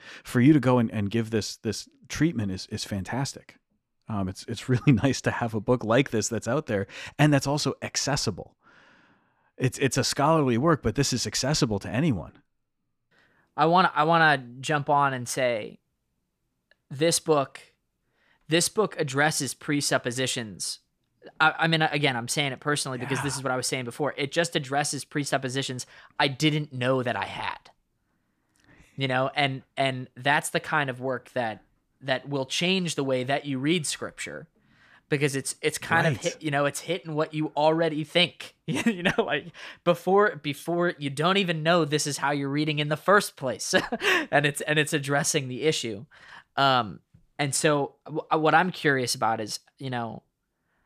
for you to go and give this, this treatment is, is fantastic um, it's, it's really nice to have a book like this that's out there and that's also accessible it's, it's a scholarly work but this is accessible to anyone i want to I jump on and say this book this book addresses presuppositions I, I mean again i'm saying it personally because yeah. this is what i was saying before it just addresses presuppositions i didn't know that i had you know and and that's the kind of work that that will change the way that you read scripture because it's it's kind right. of hit, you know it's hitting what you already think you know like before before you don't even know this is how you're reading in the first place and it's and it's addressing the issue um and so w- what i'm curious about is you know